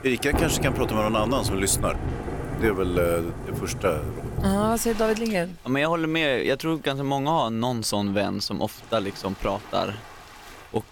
Erika kanske kan prata med någon annan som lyssnar. Det är väl det första rådet. Ja, vad säger David Lindgren? Ja, men jag håller med, jag tror ganska många har någon sån vän som ofta liksom pratar.